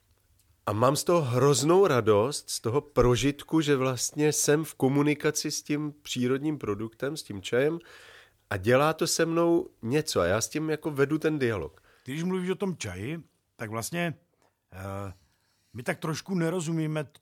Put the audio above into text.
A mám z toho hroznou radost, z toho prožitku, že vlastně jsem v komunikaci s tím přírodním produktem, s tím čajem a dělá to se mnou něco. A já s tím jako vedu ten dialog. Když mluvíš o tom čaji, tak vlastně my tak trošku nerozumíme